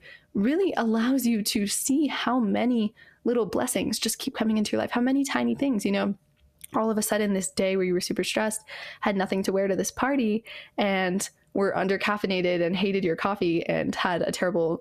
really allows you to see how many little blessings just keep coming into your life, how many tiny things, you know, all of a sudden this day where you were super stressed, had nothing to wear to this party, and were under caffeinated and hated your coffee and had a terrible